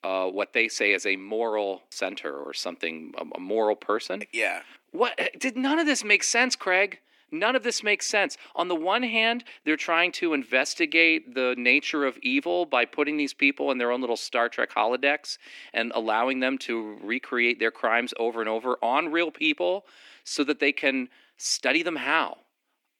what they say is a moral center or something, a, a moral person. Yeah. What did none of this make sense, Craig? None of this makes sense. On the one hand, they're trying to investigate the nature of evil by putting these people in their own little Star Trek holodecks and allowing them to recreate their crimes over and over on real people so that they can study them how?